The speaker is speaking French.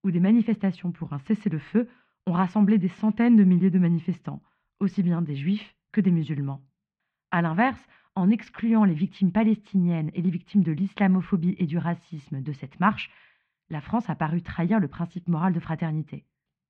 où des manifestations pour un cessez-le-feu ont rassemblé des centaines de milliers de manifestants, aussi bien des juifs que des musulmans. A l'inverse, en excluant les victimes palestiniennes et les victimes de l'islamophobie et du racisme de cette marche, la France a paru trahir le principe moral de fraternité.